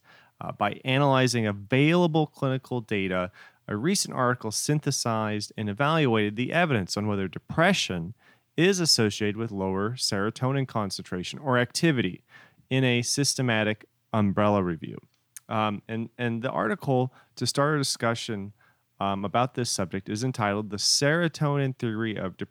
uh, by analyzing available clinical data, a recent article synthesized and evaluated the evidence on whether depression. Is associated with lower serotonin concentration or activity in a systematic umbrella review. Um, and, and the article to start a discussion um, about this subject is entitled The Serotonin Theory of